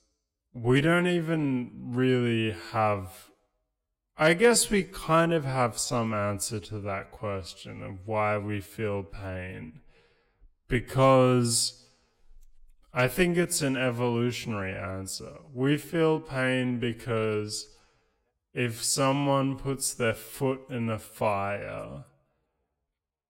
we don't even really have, I guess we kind of have some answer to that question of why we feel pain, because I think it's an evolutionary answer. We feel pain because. If someone puts their foot in a fire,